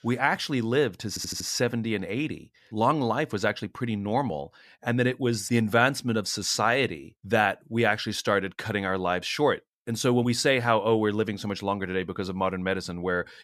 we actually lived to 70 and 80. Long life was actually pretty normal, and that it was the advancement of society that we actually started cutting our lives short and so when we say how oh we're living so much longer today because of modern medicine where